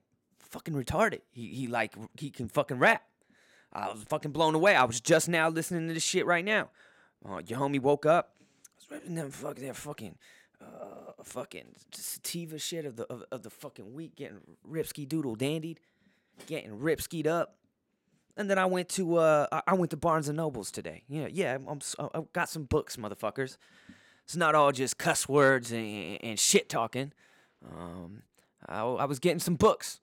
fucking retarded. He, he like he can fucking rap. I was fucking blown away. I was just now listening to this shit right now. Uh, your homie woke up. I was ripping them fuck their fucking uh, fucking sativa shit of the of, of the fucking week, getting ripsky doodle dandied, getting ripskied up. And then I went to uh I, I went to Barnes and Nobles today. Yeah yeah i I got some books, motherfuckers it's not all just cuss words and, and shit talking um, I, I was getting some books